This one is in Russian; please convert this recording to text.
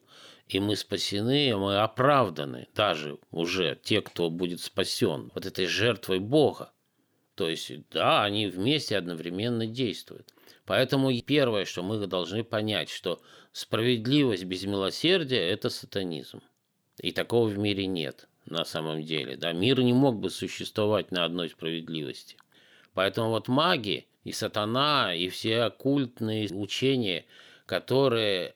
и мы спасены, мы оправданы, даже уже те, кто будет спасен вот этой жертвой Бога. То есть, да, они вместе одновременно действуют. Поэтому первое, что мы должны понять, что справедливость без милосердия ⁇ это сатанизм. И такого в мире нет, на самом деле. Да? Мир не мог бы существовать на одной справедливости. Поэтому вот маги и сатана, и все оккультные учения, которые